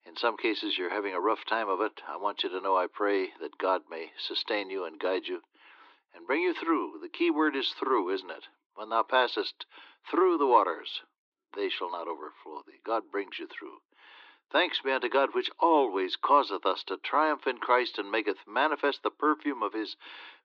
in some cases you're having a rough time of it i want you to know i pray that god may sustain you and guide you and bring you through the key word is through isn't it when thou passest through the waters they shall not overflow thee god brings you through. thanks be unto god which always causeth us to triumph in christ and maketh manifest the perfume of his